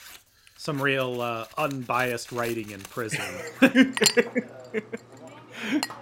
Some real uh, unbiased writing in prison.